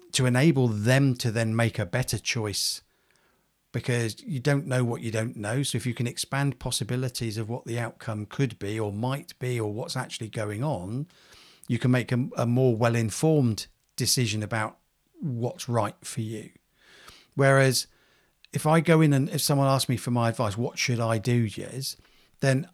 to enable them to then make a better choice because you don't know what you don't know. So if you can expand possibilities of what the outcome could be or might be or what's actually going on, you can make a, a more well-informed decision about what's right for you. Whereas if I go in and if someone asks me for my advice, what should I do, yes then